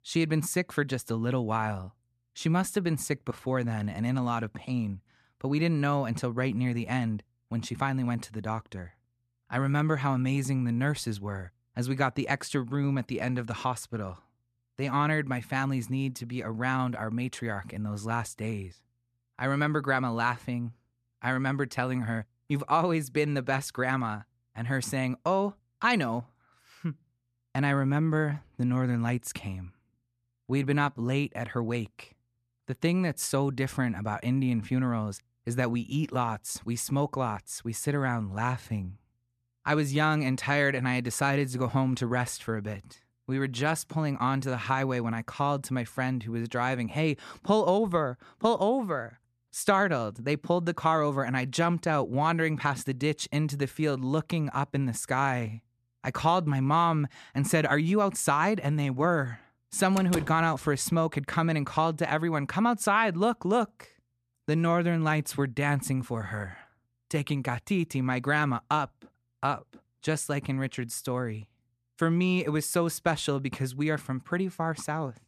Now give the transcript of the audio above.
She had been sick for just a little while. She must have been sick before then and in a lot of pain, but we didn't know until right near the end when she finally went to the doctor. I remember how amazing the nurses were as we got the extra room at the end of the hospital. They honored my family's need to be around our matriarch in those last days. I remember grandma laughing. I remember telling her, You've always been the best grandma, and her saying, Oh, I know. And I remember the northern lights came. We had been up late at her wake. The thing that's so different about Indian funerals is that we eat lots, we smoke lots, we sit around laughing. I was young and tired, and I had decided to go home to rest for a bit. We were just pulling onto the highway when I called to my friend who was driving, Hey, pull over, pull over. Startled, they pulled the car over and I jumped out, wandering past the ditch into the field, looking up in the sky. I called my mom and said, Are you outside? And they were. Someone who had gone out for a smoke had come in and called to everyone, Come outside, look, look. The northern lights were dancing for her, taking Katiti, my grandma, up, up, just like in Richard's story for me it was so special because we are from pretty far south